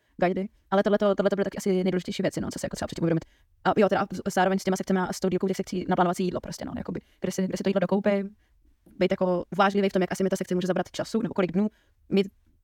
guidy. Ale tohle to byly taky asi nejdůležitější věci, no, co se jako třeba předtím uvědomit. A jo, teda zároveň s těma sekcemi a s tou dílkou těch sekcí na plánovací jídlo prostě, no, jakoby, kde si, kde si to jídlo dokoupím, být jako vážlivý v tom, jak asi mi ta sekce může zabrat času, nebo kolik dnů,